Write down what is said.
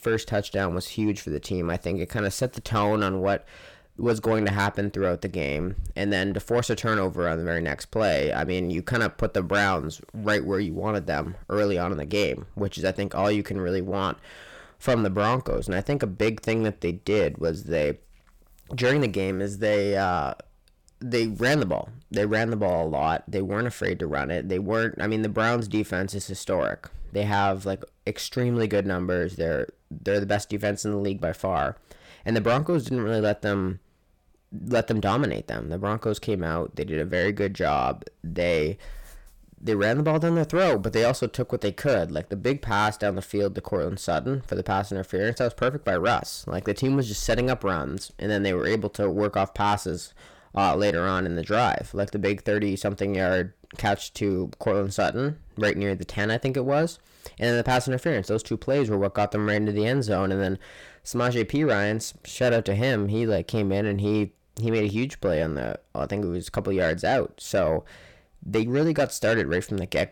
first touchdown was huge for the team. I think it kind of set the tone on what was going to happen throughout the game and then to force a turnover on the very next play. I mean, you kind of put the Browns right where you wanted them early on in the game, which is I think all you can really want from the Broncos. And I think a big thing that they did was they during the game is they uh they ran the ball. They ran the ball a lot. They weren't afraid to run it. They weren't I mean, the Browns defense is historic. They have like extremely good numbers. They're they're the best defense in the league by far. And the Broncos didn't really let them let them dominate them. The Broncos came out. They did a very good job. They they ran the ball down their throat, but they also took what they could. Like the big pass down the field to Cortland Sutton for the pass interference. That was perfect by Russ. Like the team was just setting up runs and then they were able to work off passes uh later on in the drive. Like the big thirty something yard catch to Cortland Sutton, right near the ten, I think it was. And then the pass interference. Those two plays were what got them right into the end zone. And then Samaj P. Ryan's shout out to him. He like came in and he he made a huge play on the. I think it was a couple of yards out. So they really got started right from the get